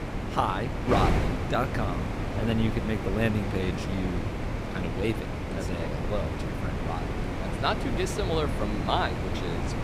hirodney.com. And then you could make the landing page you. Kind of waving and That's saying cool. hello to your friend Rodney. That's not too dissimilar from mine, which is